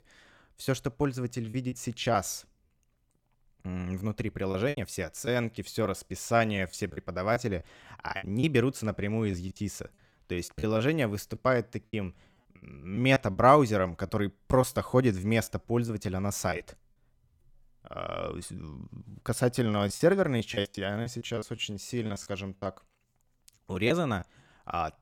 все, что пользователь видит сейчас внутри приложения, все оценки, все расписание, все преподаватели, они берутся напрямую из ETIS. То есть приложение выступает таким мета-браузером, который просто ходит вместо пользователя на сайт. Касательно серверной части, она сейчас очень сильно, скажем так, урезана от